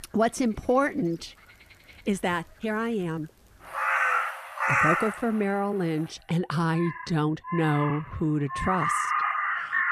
what's important is that here I am, a broker for Merrill Lynch, and I don't know who to trust.